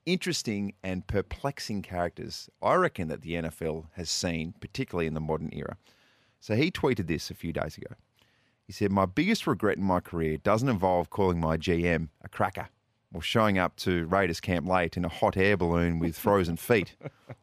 Interesting and perplexing characters, I reckon, that the NFL has seen, particularly in the modern era. So he tweeted this a few days ago. He said, My biggest regret in my career doesn't involve calling my GM a cracker or showing up to Raiders camp late in a hot air balloon with frozen feet